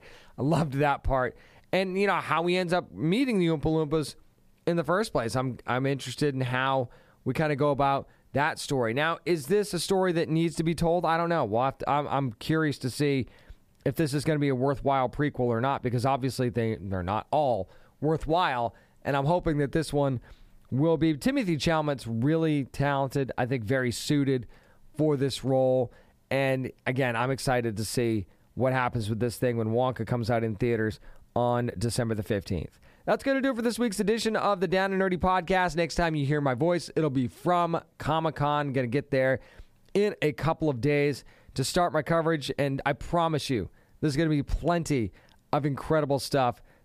I loved that part, and you know how he ends up meeting the Oompa Loompas in the first place. I'm I'm interested in how we kind of go about that story. Now, is this a story that needs to be told? I don't know. Well, I have to, I'm I'm curious to see if this is going to be a worthwhile prequel or not, because obviously they they're not all worthwhile, and I'm hoping that this one. Will be Timothy Chalmitz, really talented. I think very suited for this role. And again, I'm excited to see what happens with this thing when Wonka comes out in theaters on December the 15th. That's going to do it for this week's edition of the Down and Nerdy Podcast. Next time you hear my voice, it'll be from Comic Con. Going to get there in a couple of days to start my coverage. And I promise you, there's going to be plenty of incredible stuff.